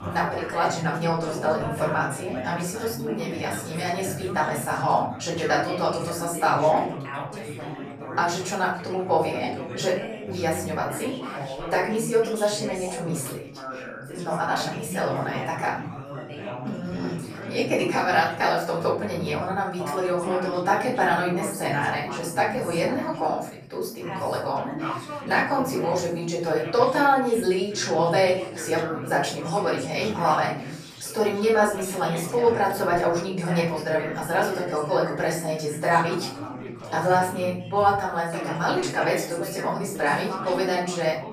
napríklad, že nám neodovzdal informácie a my si to s ním nevyjasníme a nespýtame sa ho, že teda toto a toto sa stalo a že čo nám k tomu povie, že vyjasňovať si, tak my si o tom začneme niečo myslieť. No a naša mysel, ona je taká mm, niekedy kamarátka, ale v tomto úplne nie. Ona nám vytvorí okolo toho také paranoidné scenáre, že z takého jedného konfliktu s tým kolegom na konci môže byť, že to je totálne zlý človek, si ja začnem hovoriť, hej, v hlave, s ktorým nemá zmysel ani spolupracovať a už nikdy ho nepozdravím a zrazu takého kolegu presnete zdraviť. A vlastne bola tam len taká maličká vec, ktorú ste mohli spraviť, povedať, že